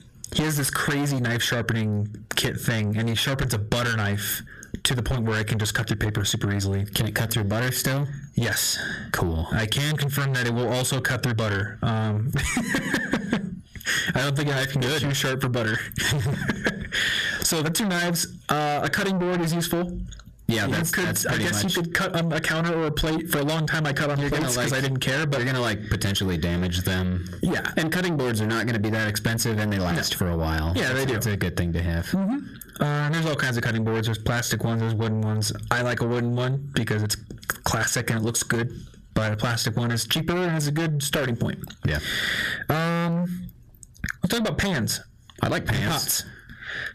he has this crazy knife sharpening kit thing, and he sharpens a butter knife. To the point where I can just cut through paper super easily. Can it cut through butter still? Yes. Cool. I can confirm that it will also cut through butter. Um, I don't think a knife can good. get too sharp for butter. so that's your knives, uh, a cutting board is useful. Yeah, that's, you could, that's pretty I guess much... you could cut on a counter or a plate. For a long time, I cut on you're plates because like, I didn't care. But You're going to like potentially damage them. Yeah. And cutting boards are not going to be that expensive and they last no. for a while. Yeah, that's they a, do. It's a good thing to have. Mm-hmm. Uh, and there's all kinds of cutting boards. There's plastic ones. There's wooden ones. I like a wooden one because it's classic and it looks good. But a plastic one is cheaper and is a good starting point. Yeah. Um, let's talk about pans. I like pans, and pots.